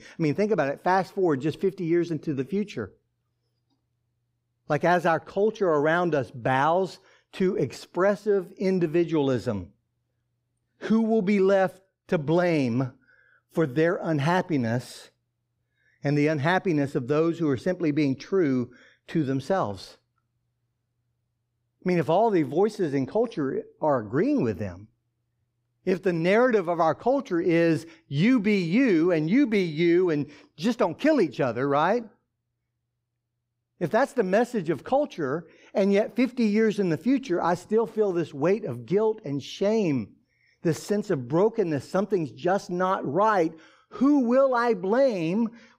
I mean, think about it. Fast forward just 50 years into the future. Like, as our culture around us bows to expressive individualism. Who will be left to blame for their unhappiness and the unhappiness of those who are simply being true to themselves? I mean, if all the voices in culture are agreeing with them, if the narrative of our culture is you be you and you be you and just don't kill each other, right? If that's the message of culture and yet 50 years in the future, I still feel this weight of guilt and shame. This sense of brokenness, something's just not right. Who will I blame